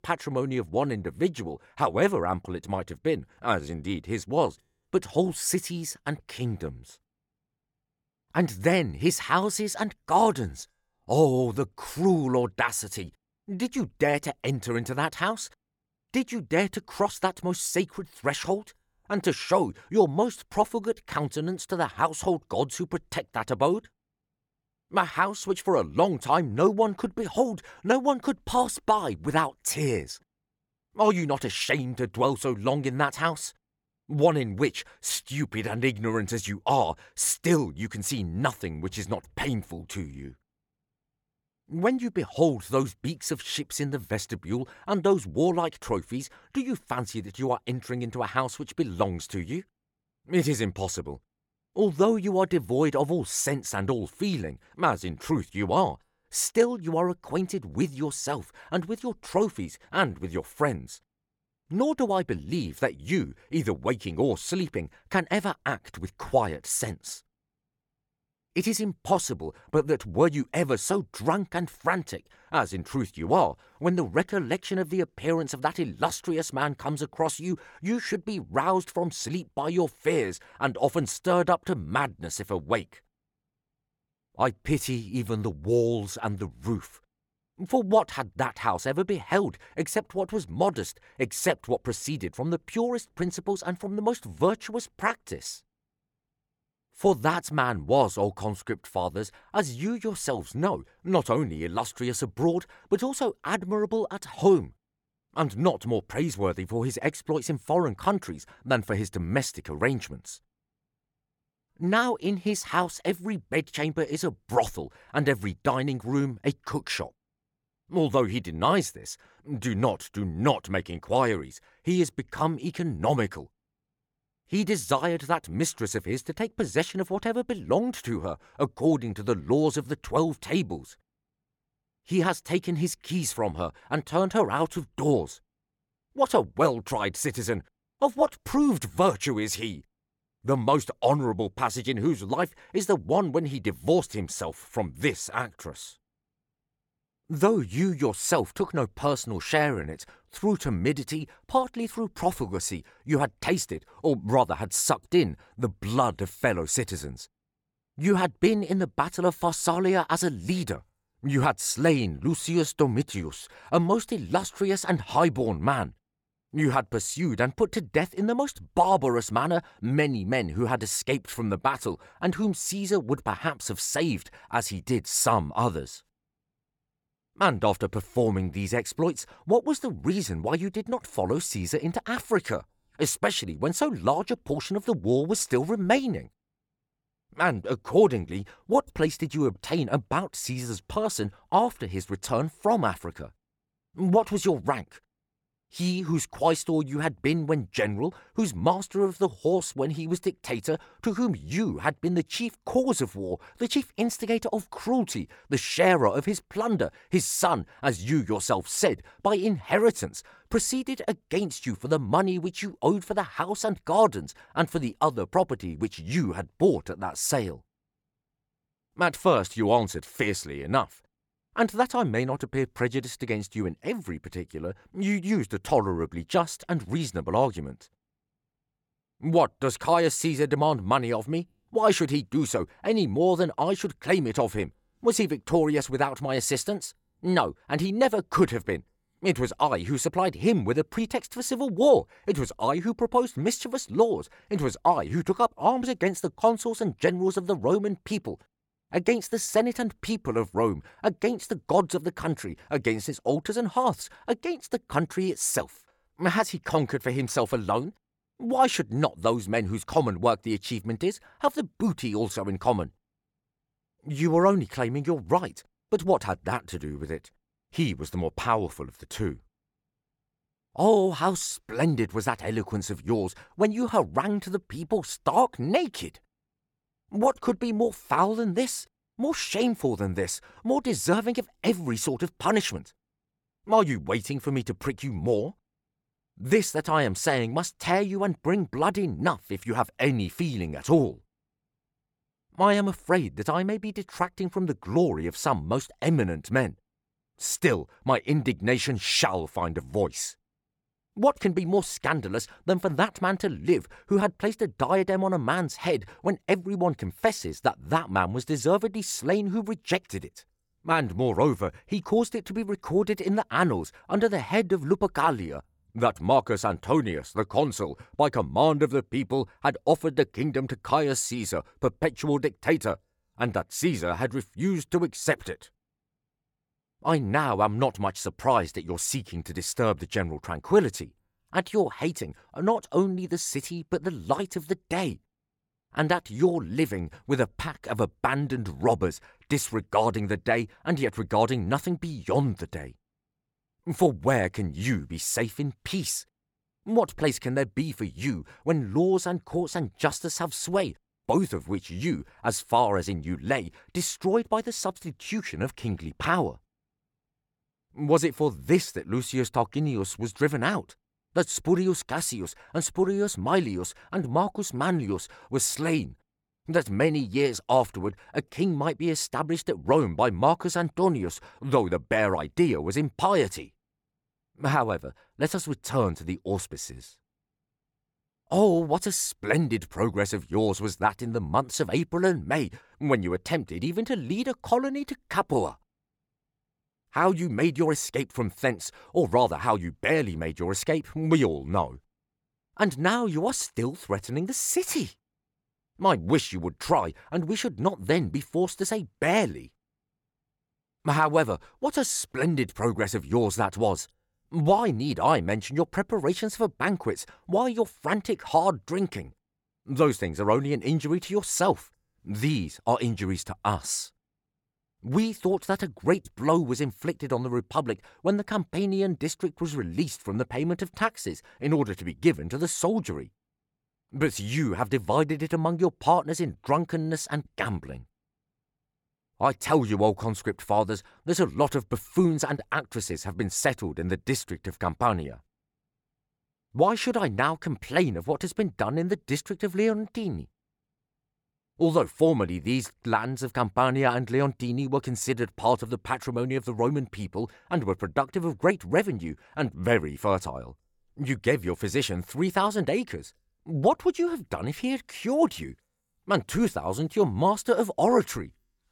patrimony of one individual, however ample it might have been, as indeed his was, but whole cities and kingdoms. And then his houses and gardens! Oh, the cruel audacity! Did you dare to enter into that house? Did you dare to cross that most sacred threshold, and to show your most profligate countenance to the household gods who protect that abode? A house which for a long time no one could behold, no one could pass by without tears. Are you not ashamed to dwell so long in that house? One in which, stupid and ignorant as you are, still you can see nothing which is not painful to you. When you behold those beaks of ships in the vestibule and those warlike trophies, do you fancy that you are entering into a house which belongs to you? It is impossible. Although you are devoid of all sense and all feeling, as in truth you are, still you are acquainted with yourself and with your trophies and with your friends. Nor do I believe that you, either waking or sleeping, can ever act with quiet sense. It is impossible but that, were you ever so drunk and frantic, as in truth you are, when the recollection of the appearance of that illustrious man comes across you, you should be roused from sleep by your fears, and often stirred up to madness if awake. I pity even the walls and the roof. For what had that house ever beheld, except what was modest, except what proceeded from the purest principles and from the most virtuous practice? For that man was, O conscript fathers, as you yourselves know, not only illustrious abroad, but also admirable at home, and not more praiseworthy for his exploits in foreign countries than for his domestic arrangements. Now in his house every bedchamber is a brothel, and every dining room a cook-shop. Although he denies this, do not, do not make inquiries, he is become economical. He desired that mistress of his to take possession of whatever belonged to her, according to the laws of the Twelve Tables. He has taken his keys from her and turned her out of doors. What a well tried citizen! Of what proved virtue is he? The most honourable passage in whose life is the one when he divorced himself from this actress. Though you yourself took no personal share in it, through timidity, partly through profligacy, you had tasted, or rather had sucked in, the blood of fellow citizens. You had been in the battle of Pharsalia as a leader. You had slain Lucius Domitius, a most illustrious and high born man. You had pursued and put to death in the most barbarous manner many men who had escaped from the battle and whom Caesar would perhaps have saved, as he did some others. And after performing these exploits, what was the reason why you did not follow Caesar into Africa, especially when so large a portion of the war was still remaining? And accordingly, what place did you obtain about Caesar's person after his return from Africa? What was your rank? He, whose quaestor you had been when general, whose master of the horse when he was dictator, to whom you had been the chief cause of war, the chief instigator of cruelty, the sharer of his plunder, his son, as you yourself said, by inheritance, proceeded against you for the money which you owed for the house and gardens, and for the other property which you had bought at that sale. At first you answered fiercely enough. And that I may not appear prejudiced against you in every particular, you used a tolerably just and reasonable argument. What? Does Caius Caesar demand money of me? Why should he do so any more than I should claim it of him? Was he victorious without my assistance? No, and he never could have been. It was I who supplied him with a pretext for civil war. It was I who proposed mischievous laws. It was I who took up arms against the consuls and generals of the Roman people. Against the Senate and people of Rome, against the gods of the country, against its altars and hearths, against the country itself. Has he conquered for himself alone? Why should not those men whose common work the achievement is have the booty also in common? You were only claiming your right, but what had that to do with it? He was the more powerful of the two. Oh, how splendid was that eloquence of yours when you harangued to the people stark naked! What could be more foul than this, more shameful than this, more deserving of every sort of punishment? Are you waiting for me to prick you more? This that I am saying must tear you and bring blood enough, if you have any feeling at all. I am afraid that I may be detracting from the glory of some most eminent men. Still, my indignation shall find a voice. What can be more scandalous than for that man to live who had placed a diadem on a man's head when everyone confesses that that man was deservedly slain who rejected it? And moreover, he caused it to be recorded in the annals under the head of Lupercalia that Marcus Antonius, the consul, by command of the people, had offered the kingdom to Caius Caesar, perpetual dictator, and that Caesar had refused to accept it. I now am not much surprised at your seeking to disturb the general tranquillity, at your hating not only the city but the light of the day, and at your living with a pack of abandoned robbers, disregarding the day and yet regarding nothing beyond the day. For where can you be safe in peace? What place can there be for you when laws and courts and justice have sway, both of which you, as far as in you lay, destroyed by the substitution of kingly power? Was it for this that Lucius Tarquinius was driven out? That Spurius Cassius and Spurius Milius and Marcus Manlius were slain? That many years afterward a king might be established at Rome by Marcus Antonius, though the bare idea was impiety? However, let us return to the auspices. Oh, what a splendid progress of yours was that in the months of April and May, when you attempted even to lead a colony to Capua! How you made your escape from thence, or rather how you barely made your escape, we all know. And now you are still threatening the city. I wish you would try, and we should not then be forced to say barely. However, what a splendid progress of yours that was! Why need I mention your preparations for banquets? Why your frantic, hard drinking? Those things are only an injury to yourself. These are injuries to us. We thought that a great blow was inflicted on the Republic when the Campanian district was released from the payment of taxes in order to be given to the soldiery. But you have divided it among your partners in drunkenness and gambling. I tell you, old conscript fathers, that a lot of buffoons and actresses have been settled in the district of Campania. Why should I now complain of what has been done in the district of Leontini? Although formerly these lands of Campania and Leontini were considered part of the patrimony of the Roman people and were productive of great revenue and very fertile, you gave your physician three thousand acres. What would you have done if he had cured you? And two thousand your master of oratory.